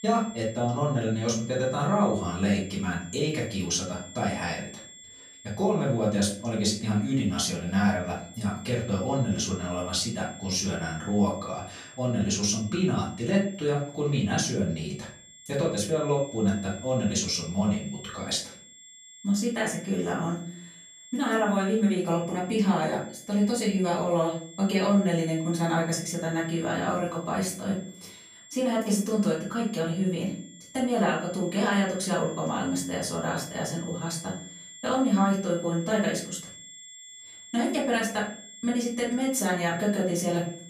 Ja että on onnellinen, jos mut jätetään rauhaan leikkimään, eikä kiusata tai häiritä. Ja kolmevuotias olikin sitten ihan ydinasioiden äärellä ja kertoi onnellisuuden olevan sitä, kun syödään ruokaa. Onnellisuus on pinaattilettuja, kun minä syön niitä. Ja totesi vielä loppuun, että onnellisuus on monimutkaista. No sitä se kyllä on. Minä haravoin viime viikonloppuna pihaa ja sitten oli tosi hyvä olo. Oikein onnellinen, kun sain aikaiseksi jotain näkyvää ja aurinko paistoi. Siinä hetkessä tuntui, että kaikki oli hyvin. Sitten mieleen alkoi tunkea ajatuksia ulkomaailmasta ja sodasta ja sen uhasta. Ja onni haihtui kuin taikaiskusta. No hetken perästä menin sitten metsään ja kökötin siellä